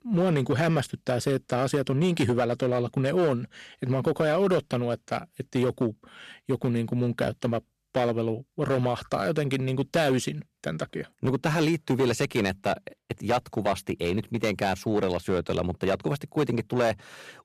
niinku hämmästyttää se, että asiat on niinkin hyvällä tolalla kuin ne on. Että mä oon koko ajan odottanut, että, että joku, joku niinku mun käyttämä palvelu romahtaa jotenkin niin kuin täysin tämän takia. No, kun tähän liittyy vielä sekin, että, että jatkuvasti, ei nyt mitenkään suurella syötöllä, mutta jatkuvasti kuitenkin tulee